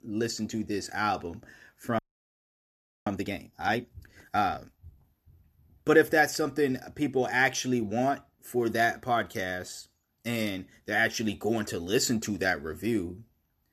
listen to this album from the game. All right? but if that's something people actually want for that podcast and they're actually going to listen to that review,